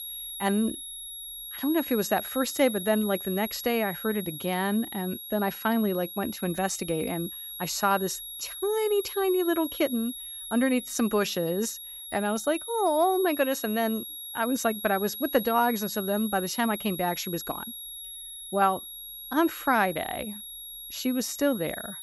and i don't know if it was that first day but then like the next day i heard it again and then i finally like went to investigate and i saw this tiny tiny little kitten underneath some bushes and i was like oh my goodness and then i was like but i was with the dogs and so then by the time i came back she was gone well on friday she was still there